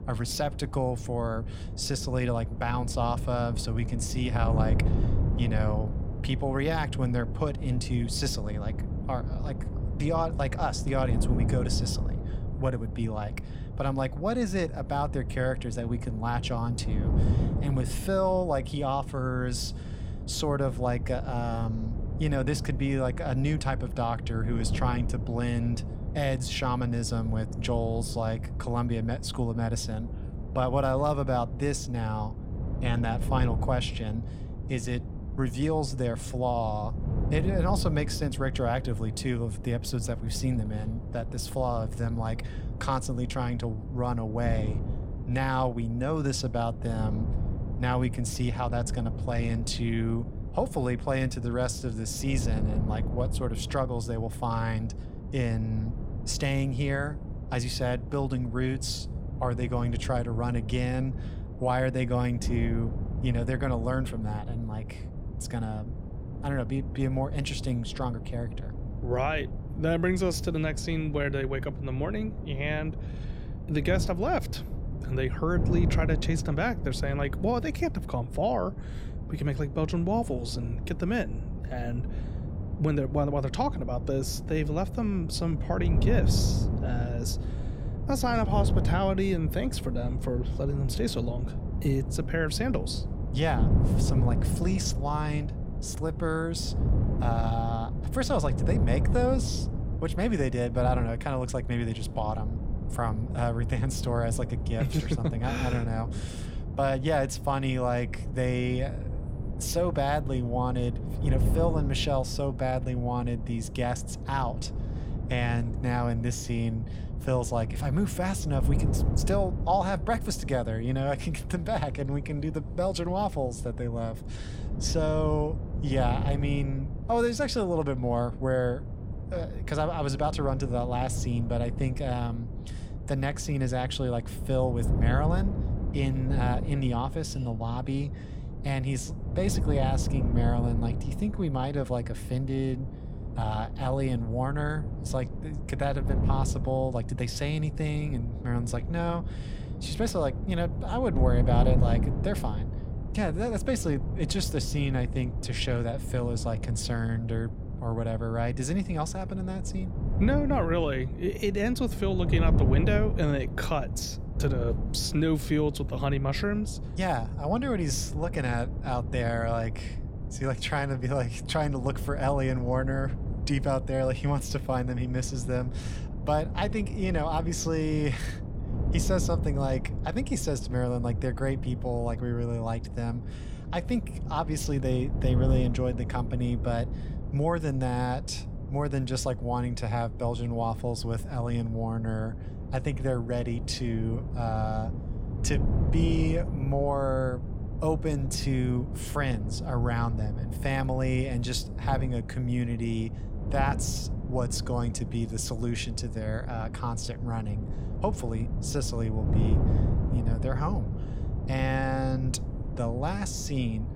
a receptacle for Sicily to like bounce off of. So we can see how like, you know, people react when they're put into Sicily, like our, like the, like us, the audience, when we go to Sicily, what it would be like, but I'm like, what is it about their characters that we can latch on to? And with Phil, like he offers sort of like, a, um, you know, this could be like a new type of doctor who is trying to blend Ed's shamanism with Joel's, like, Columbia Met School of Medicine. But what I love about this now and that final question is it reveals their flaw. It, it also makes sense retroactively, too, of the episodes that we've seen them in that this flaw of them, like, constantly trying to run away. Now we know this about them. Now we can see how that's going to play into. Hopefully play into the rest of the season and like what sort of struggles they will find in staying here. As you said, building roots. Are they going to try to run again? Why are they going to, you know, they're gonna learn from that and like it's gonna, I don't know, be be a more interesting, stronger character. Right. That brings us to the next scene where they wake up in the morning and the guests have left and they hurriedly try to chase them back. They're saying, like, well, they can't have gone far we can make like belgian waffles and get them in and when they while, while they're talking about this they've left them some parting gifts as a sign of hospitality and thanks for them for letting them stay so long it's a pair of sandals yeah some like fleece lined slippers uh, at first i was like did they make those which maybe they did but i don't know it kind of looks like maybe they just bought them from a uh, retail store as like a gift or something I, I don't know but yeah it's funny like they uh, so badly wanted you know Phil and Michelle so badly wanted these guests out and now in this scene Phil's like if i move fast enough we can still all have breakfast together you know i can get them back and we can do the belgian waffles that they love so yeah i mean oh there's actually a little bit more where uh, cuz I, I was about to run to the last scene but i think um the next scene is actually like phil with marilyn in uh, in the office in the lobby and he's basically asking Marilyn like do you think we might have like offended uh, Ellie and Warner it's like could that have been possible like did they say anything and Marilyn's like no she's basically like you know i wouldn't worry about it like they're fine yeah that's basically it's just a scene i think to show that phil is like concerned or or whatever right does anything else happen in that scene no not really it ends with phil looking out the window and then it cuts to the snow fields with the honey mushrooms yeah i wonder what he's looking at out there like is he like trying to be like trying to look for ellie and warner deep out there like he wants to find them he misses them but i think you know obviously he says something like i think he says to marilyn like they're great people like we really liked them i think obviously they they really enjoyed the company but more than that more than just like wanting to have belgian waffles with ellie and warner I think they're ready to uh, to be more open to friends around them and family and just having a community. That's what's going to be the solution to their uh, constant running. Hopefully, Sicily will be, you know, their home. And the last scene